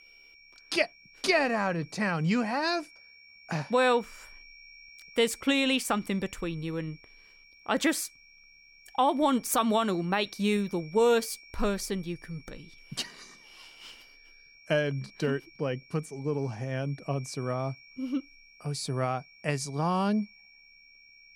Get, get out of town, you have? Well, f- there's clearly something between you, and I just, I want someone who will make you the worst person you can be. and Dirt, like, puts a little hand on Sarah. oh, Sarah, as long